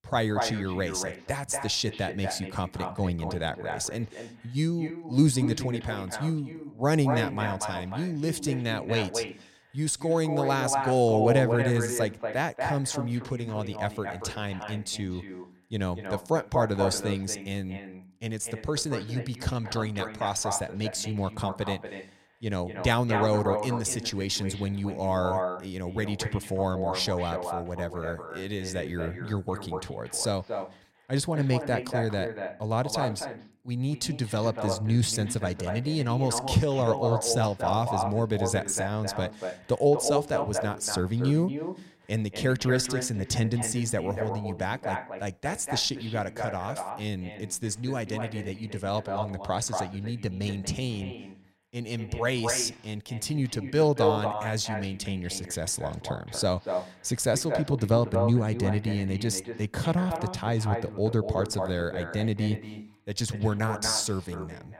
prior to your race. Like that's the shit that makes you confident going into that race. And you losing the 20 pounds, you running that mile time, you lifting that weight, you scoring the last goal or whatever it is, it's like that comes from you putting all the effort and time into, you know, the front part of those things and and it's the person that you become during that process that makes you more confident you know down the road or in the situations when you are you know ready to perform or show up for whatever it is that you're you're working towards so i just want to make that clear that a lot of times we need to develop this new sense of identity and almost kill our old self off as morbid as that sounds but the old self that was not serving you and the characteristics and the tendencies that were holding you back like like that's the shit you got to cut off and it's this new identity that you develop along the process that you need to maintain and embrace and continue to build on as you maintain your success long term. So successful people develop a new identity and they just they cut off the ties with the older parts of their identity that just were not serving them.